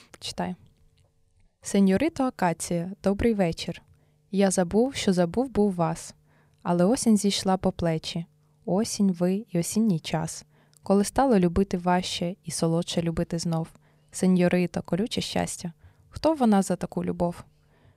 Читай. Сеньорита Акація, добрий вечір. Я забув, що забув був вас, але осінь зійшла по плечі осінь, ви і осінній час, коли стало любити важче і солодше любити знов. Сеньорита, колюче щастя, хто вона за таку любов?